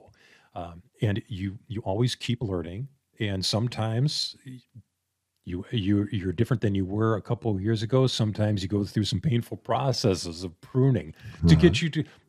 and you you always keep learning. And sometimes you you are different than you were a couple of years ago. Sometimes you go through some painful processes of pruning uh-huh. to get you to,